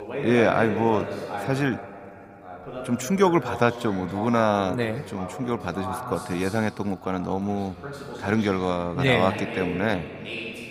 예, 아니 뭐 사실 좀 충격을 받았죠. 뭐 누구나 네. 좀 충격을 받으셨을 것 같아요. 예상했던 것과는 너무 다른 결과가 네. 나왔기 때문에